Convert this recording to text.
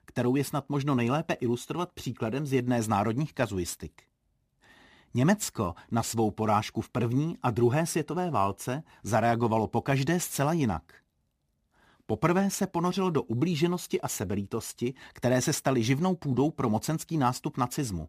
kterou je snad možno nejlépe ilustrovat příkladem z jedné z národních kazuistik. Německo na svou porážku v první a druhé světové válce zareagovalo pokaždé zcela jinak. Poprvé se ponořilo do ublíženosti a sebelítosti, které se staly živnou půdou pro mocenský nástup nacismu